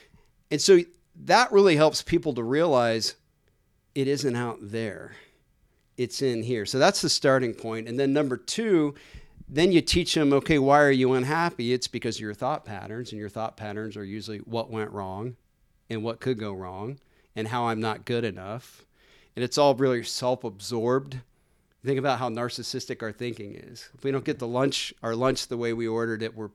and so that really helps people to realize it isn't out there it's in here so that's the starting point and then number 2 then you teach them, okay? Why are you unhappy? It's because of your thought patterns, and your thought patterns are usually what went wrong, and what could go wrong, and how I'm not good enough, and it's all really self-absorbed. Think about how narcissistic our thinking is. If we don't get the lunch, our lunch the way we ordered it, we're